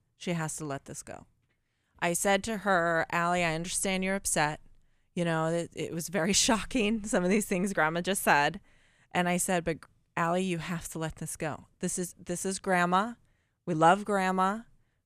she has to let this go. i said to her allie i understand you're upset you know it, it was very shocking some of these things grandma just said and i said but allie you have to let this go this is this is grandma we love grandma